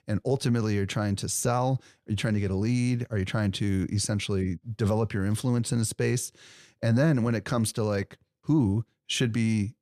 and ultimately you're trying to sell are you trying to get a lead are you trying to essentially develop your influence in a space and then when it comes to like who should be